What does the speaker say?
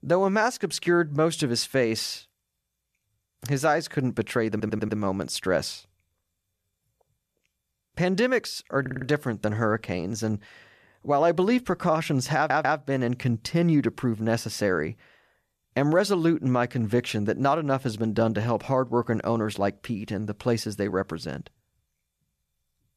though a mask obscured most of his face, his eyes couldn't betray the moment's stress. Pandemics are different than hurricanes, and while i believe precautions have been and continue to prove necessary, i am resolute in my conviction that not enough has been done to help hard working owners like pete and the places they represent.